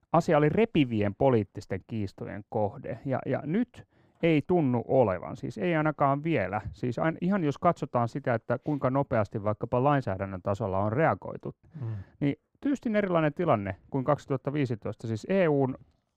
asia oli repivien poliittisten kiistojen kohde, ja, ja nyt ei tunnu olevan, siis ei ainakaan vielä. Siis aina, ihan jos katsotaan sitä, että kuinka nopeasti vaikkapa lainsäädännön tasolla on reagoitu, mm. niin tyystin erilainen tilanne kuin 2015, siis EUn